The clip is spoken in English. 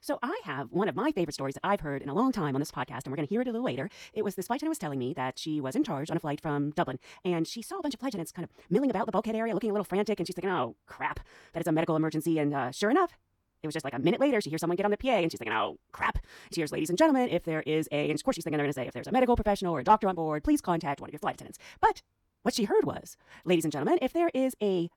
so i have one of my favorite stories that i've heard in a long time on this podcast and we're going to hear it a little later it was this flight attendant was telling me that she was in charge on a flight from dublin and she saw a bunch of flight attendants kind of milling about the bulkhead area looking a little frantic and she's thinking oh crap that it's a medical emergency and uh, sure enough it was just like a minute later she hears someone get on the pa and she's thinking oh Crap. She hears, ladies and gentlemen, if there is a, and of course she's thinking they're going to say, if there's a medical professional or a doctor on board, please contact one of your flight attendants. But what she heard was, ladies and gentlemen, if there is a